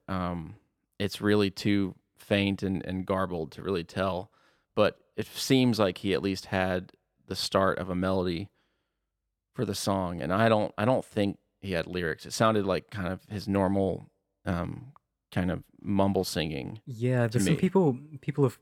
um, it's really too faint and, and garbled to really tell. But it seems like he at least had the start of a melody. For the song, and I don't, I don't think he had lyrics. It sounded like kind of his normal, um, kind of mumble singing. Yeah, there's some people, people